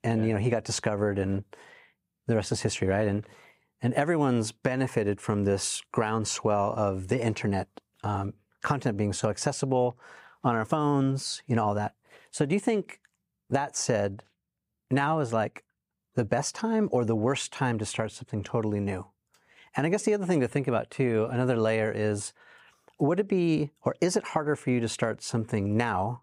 and yeah. you know he got discovered, and the rest is history, right? And and everyone's benefited from this groundswell of the internet um, content being so accessible on our phones, you know, all that. So do you think that said? now is like the best time or the worst time to start something totally new and i guess the other thing to think about too another layer is would it be or is it harder for you to start something now